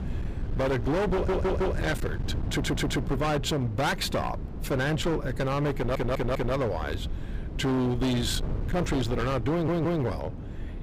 but a global effort to provide some backstop financial, economic, and otherwise, to these countries that are not doing well.